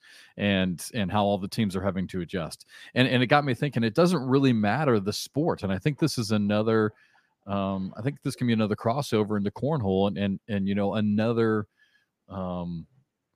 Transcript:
and, and how all the teams are having to adjust. And, and it got me thinking it doesn't really matter the sport. And I think this is another, um, I think this can be another crossover into cornhole and, and, and you know, another, um,